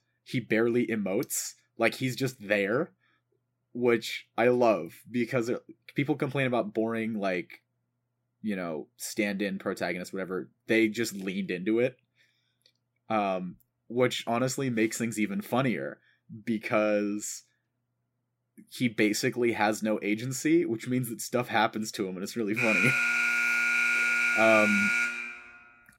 He barely emotes. Like, he's just there, which I love because people complain about boring, like, you know, stand in protagonists, whatever. They just leaned into it, um, which honestly makes things even funnier because he basically has no agency, which means that stuff happens to him and it's really funny. Um,